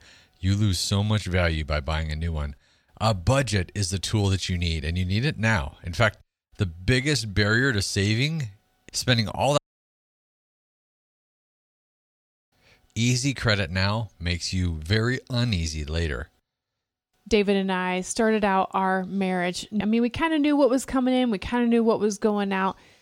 you lose so much value by buying a new one a budget is the tool that you need and you need it now in fact the biggest barrier to saving is spending all that Easy credit now makes you very uneasy later. David and I started out our marriage. I mean, we kind of knew what was coming in, we kind of knew what was going out,